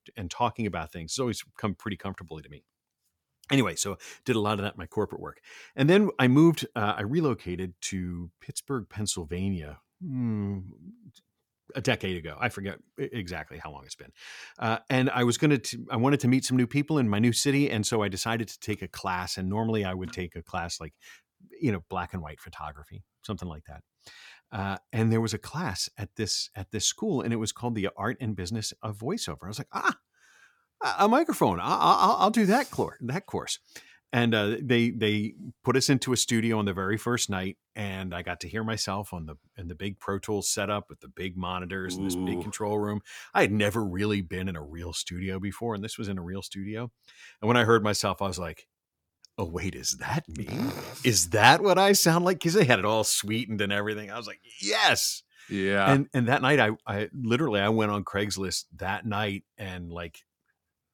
and talking about things has always come pretty comfortably to me. Anyway, so did a lot of that in my corporate work, and then I moved, uh, I relocated to Pittsburgh, Pennsylvania. Hmm. A decade ago, I forget exactly how long it's been, uh, and I was gonna—I t- wanted to meet some new people in my new city, and so I decided to take a class. And normally, I would take a class like, you know, black and white photography, something like that. Uh, and there was a class at this at this school, and it was called the Art and Business of Voiceover. I was like, ah, a microphone—I'll I- I- do that course. That course. And uh, they they put us into a studio on the very first night, and I got to hear myself on the and the big Pro Tools setup with the big monitors Ooh. and this big control room. I had never really been in a real studio before, and this was in a real studio. And when I heard myself, I was like, "Oh, wait, is that me? Is that what I sound like?" Because they had it all sweetened and everything. I was like, "Yes, yeah." And and that night, I I literally I went on Craigslist that night and like.